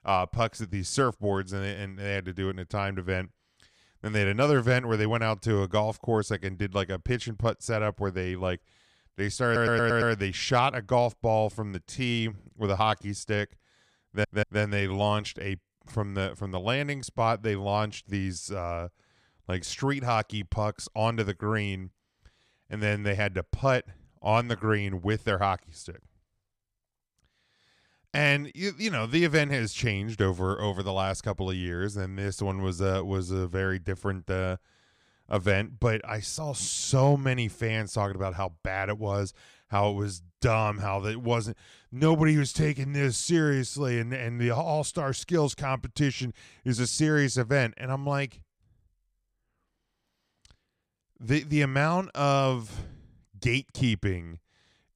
uh, pucks at these surfboards and they, and they had to do it in a timed event. Then they had another event where they went out to a golf course like, and did like a pitch and putt setup where they like they started they shot a golf ball from the tee with a hockey stick, then they launched a from the from the landing spot they launched these. Uh, like street hockey pucks onto the green and then they had to putt on the green with their hockey stick and you, you know the event has changed over over the last couple of years and this one was a was a very different uh event but i saw so many fans talking about how bad it was how it was dumb how it wasn't nobody was taking this seriously and, and the all-star skills competition is a serious event and i'm like the, the amount of gatekeeping